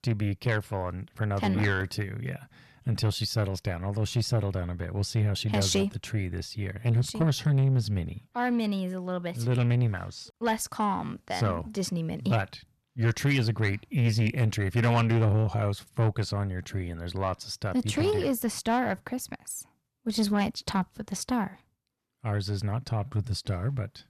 to be careful and for another Ten year month. or two. Yeah. Until she settles down, although she settled down a bit, we'll see how she Has does she? with the tree this year. And Has of she? course, her name is Minnie. Our Minnie is a little bit little tiny. Minnie Mouse, less calm than so, Disney Minnie. But your tree is a great easy entry if you don't want to do the whole house. Focus on your tree, and there's lots of stuff. The you tree can do. is the star of Christmas, which is why it's topped with a star. Ours is not topped with a star, but